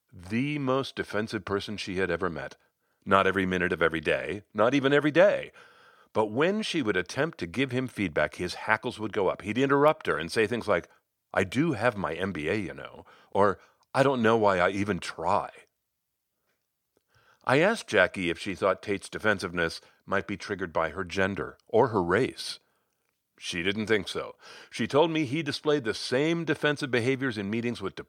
the most defensive person she had ever met. Not every minute of every day, not even every day. But when she would attempt to give him feedback, his hackles would go up. He'd interrupt her and say things like, I do have my MBA, you know, or, I don't know why I even try. I asked Jackie if she thought Tate's defensiveness might be triggered by her gender or her race. She didn't think so. She told me he displayed the same defensive behaviors in meetings with